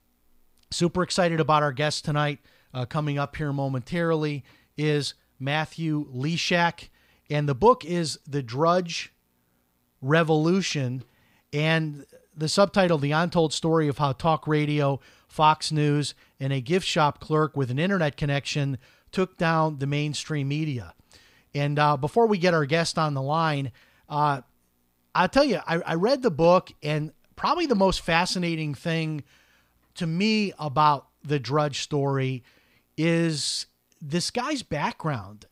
super excited about our guest tonight. Uh, coming up here momentarily is Matthew Lieschak and the book is the drudge revolution and the subtitle the untold story of how talk radio fox news and a gift shop clerk with an internet connection took down the mainstream media and uh, before we get our guest on the line uh, i'll tell you I, I read the book and probably the most fascinating thing to me about the drudge story is this guy's background